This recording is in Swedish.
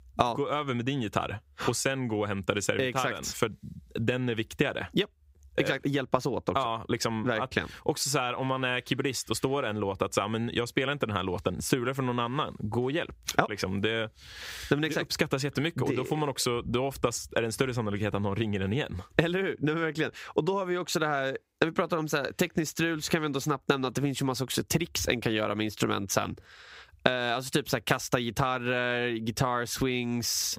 ja. gå över med din gitarr och sen gå och hämta reservgitarren, Exakt. för den är viktigare. Ja. Exakt, hjälpas åt också. Ja, liksom verkligen. Också såhär, om man är keyboardist och står en låt att säga, men jag spelar inte den här låten, strula för någon annan, gå och hjälp. Ja. Liksom. Det, Nej, men det uppskattas jättemycket det... och då får man också då oftast är det en större sannolikhet att man ringer den igen. Eller hur, Nej, verkligen. Och då har vi också det här, när vi pratar om tekniskt strul så kan vi ändå snabbt nämna att det finns ju en massa tricks en kan göra med instrument sen. Uh, alltså typ så här, kasta gitarrer, gitarr swings,